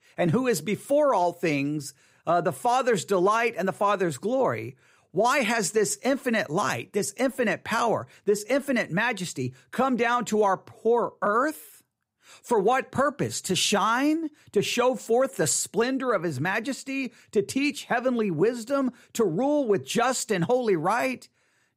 and who is before all things uh, the Father's delight and the Father's glory. Why has this infinite light, this infinite power, this infinite majesty come down to our poor earth? For what purpose? To shine? To show forth the splendor of His majesty? To teach heavenly wisdom? To rule with just and holy right?